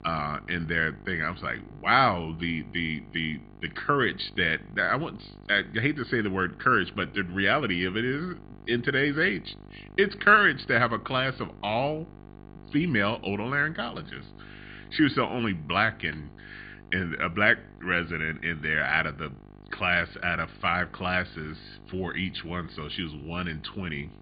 uh in their thing. I was like, wow, the the the the courage that I want. I hate to say the word courage, but the reality of it is, in today's age, it's courage to have a class of all female otolaryngologists. She was the only black and, and a black resident in there out of the class out of five classes for each one. So she was one in twenty.